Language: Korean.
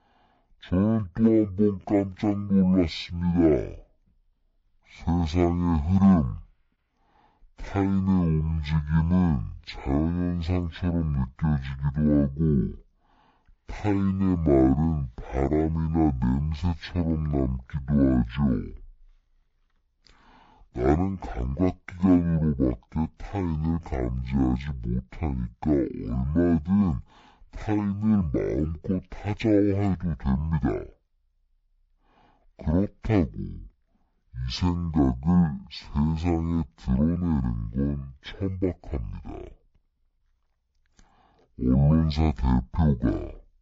저는 또한번 깜짝 놀랐습니다. 세상의 흐름, 타인의 움직임은 자연현상처럼 느껴지기도 하고 타인의 말은 바람이나 냄새처럼 남기도 하죠. 나는 감각기관으로밖에 타인을 감지하지 못하니까 얼마든 타인을 마음껏 타자워해도 됩니다. 그렇다고 이 생각을 세상에 드러내는 건 천박합니다. 언론사 대표가